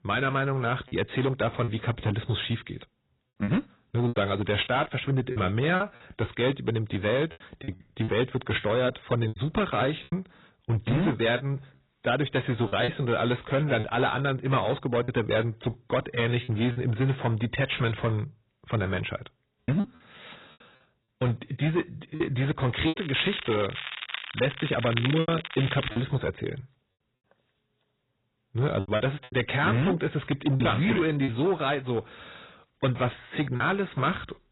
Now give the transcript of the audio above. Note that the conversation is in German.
meiner Meinung nach die Erzählung davon, wie Kapitalismus schief geht. Mhm. Sozusagen, also der Staat verschwindet immer mehr, das Geld übernimmt die Welt, die, die Welt wird gesteuert von den Superreichen und mhm. diese werden dadurch, dass sie so reich sind und alles können, während alle anderen immer ausgebeuteter werden, zu gottähnlichen Wesen im Sinne vom Detachment von, von der Menschheit. Mhm. Und diese, die, diese konkrete Geschichte lässt sich aber nur im Kapitalismus erzählen. Ne? Also, weil das ist der, der Kernpunkt mhm. ist: es gibt Individuen, die so reich sind. So, und was Signales macht